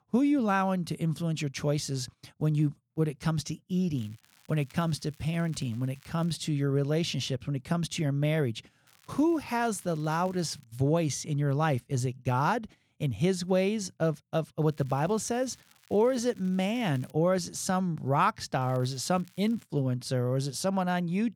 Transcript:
Who are you allowing to influence your choices when you when it comes to eating, when it comes to parenting, when it comes to your relationships, when it comes to your marriage? Who has the loudest voice in your life? Is it God in his ways of, of what the Bible says? or is it man or is it some rock star or is it some influencer or is it someone on